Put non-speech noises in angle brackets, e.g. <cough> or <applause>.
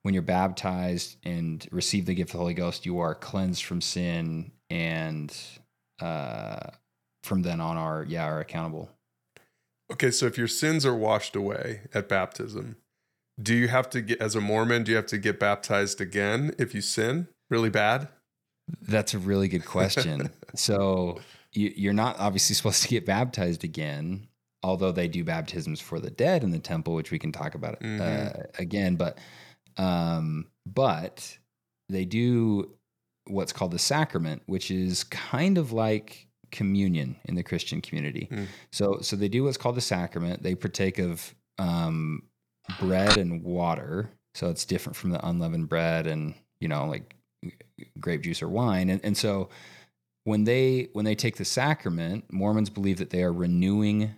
when you're baptized and receive the gift of the holy ghost you are cleansed from sin and uh, from then on are yeah are accountable okay so if your sins are washed away at baptism do you have to get as a Mormon? Do you have to get baptized again if you sin really bad? That's a really good question. <laughs> so you, you're not obviously supposed to get baptized again, although they do baptisms for the dead in the temple, which we can talk about mm-hmm. uh, again. But um, but they do what's called the sacrament, which is kind of like communion in the Christian community. Mm. So so they do what's called the sacrament. They partake of. Um, bread and water so it's different from the unleavened bread and you know like grape juice or wine and, and so when they when they take the sacrament mormons believe that they are renewing